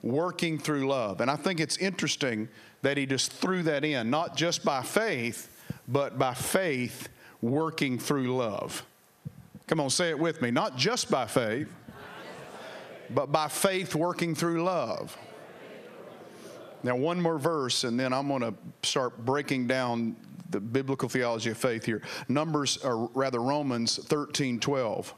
working through love. And I think it's interesting that he just threw that in, not just by faith, but by faith working through love. Come on, say it with me. Not just by faith, but by faith working through love. Now one more verse and then I'm going to start breaking down the biblical theology of faith here. Numbers or rather Romans